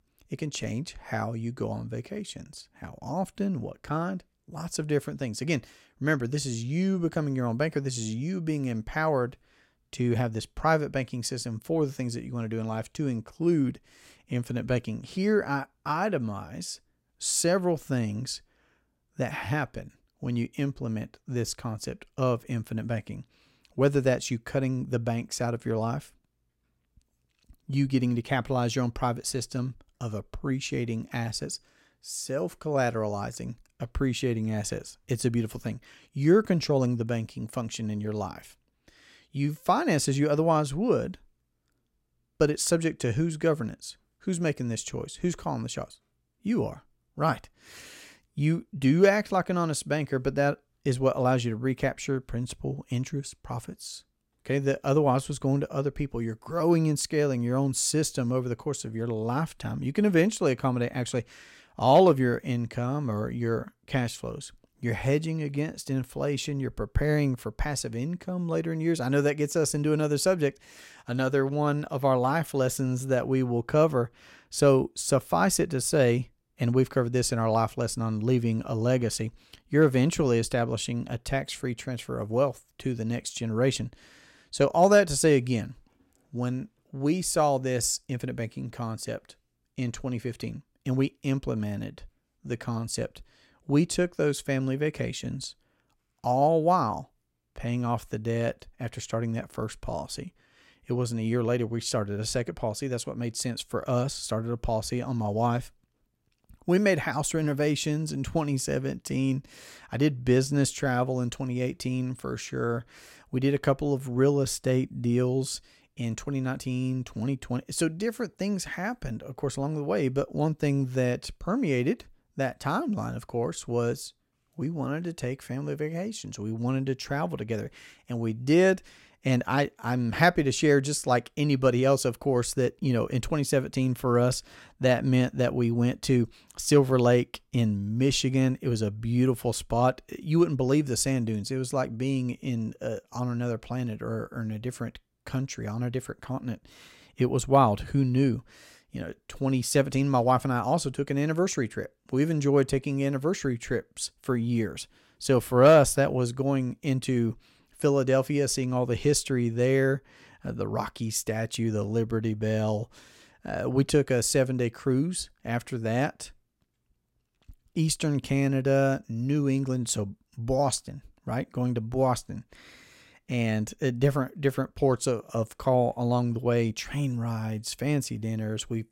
it can change how you go on vacations, how often, what kind, lots of different things. again, remember, this is you becoming your own banker. this is you being empowered to have this private banking system for the things that you want to do in life, to include infinite banking. here i itemize. Several things that happen when you implement this concept of infinite banking. Whether that's you cutting the banks out of your life, you getting to capitalize your own private system of appreciating assets, self collateralizing, appreciating assets. It's a beautiful thing. You're controlling the banking function in your life. You finance as you otherwise would, but it's subject to whose governance? Who's making this choice? Who's calling the shots? You are. Right. You do act like an honest banker, but that is what allows you to recapture principal, interest, profits, okay, that otherwise was going to other people. You're growing and scaling your own system over the course of your lifetime. You can eventually accommodate actually all of your income or your cash flows. You're hedging against inflation. You're preparing for passive income later in years. I know that gets us into another subject, another one of our life lessons that we will cover. So suffice it to say, and we've covered this in our life lesson on leaving a legacy, you're eventually establishing a tax free transfer of wealth to the next generation. So, all that to say again, when we saw this infinite banking concept in 2015, and we implemented the concept, we took those family vacations all while paying off the debt after starting that first policy. It wasn't a year later we started a second policy. That's what made sense for us started a policy on my wife. We made house renovations in 2017. I did business travel in 2018 for sure. We did a couple of real estate deals in 2019, 2020. So different things happened, of course, along the way. But one thing that permeated that timeline, of course, was we wanted to take family vacations we wanted to travel together and we did and I, i'm happy to share just like anybody else of course that you know in 2017 for us that meant that we went to silver lake in michigan it was a beautiful spot you wouldn't believe the sand dunes it was like being in a, on another planet or, or in a different country on a different continent it was wild who knew you know 2017 my wife and i also took an anniversary trip we've enjoyed taking anniversary trips for years so for us that was going into philadelphia seeing all the history there uh, the rocky statue the liberty bell uh, we took a seven day cruise after that eastern canada new england so boston right going to boston and different different ports of, of call along the way, train rides, fancy dinners. We